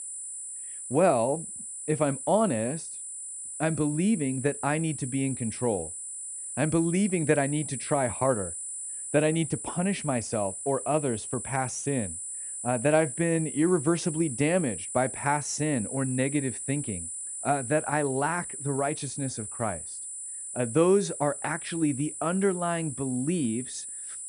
Well, if I'm honest, I'm believing that I need to be in control, I'm believing that I need to try harder. That I need to punish myself or others for past sin, uh, that I've been irreversibly damaged by past sin or negative thinking, uh, that I lack the righteousness of Christ. Uh, those are actually the underlying beliefs